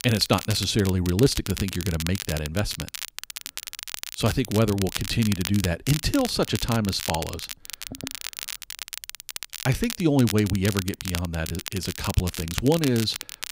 and it's not necessarily realistic to think you're going to make that investment so i think weather will continue to do that until such a time as follows i think the only way we ever get beyond that is, is a couple of things one is